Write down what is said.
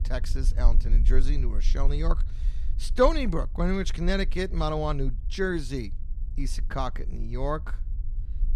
Texas, Allentown, New Jersey, New Rochelle, New York, Stony Brook, Greenwich, Connecticut, Mattawan, New Jersey, East New York,